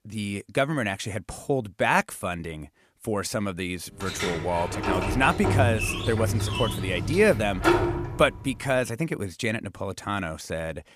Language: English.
the government actually had pulled back funding for some of these virtual wall technologies, not because there wasn't support for the idea of them. But because I think it was Janet Napolitano said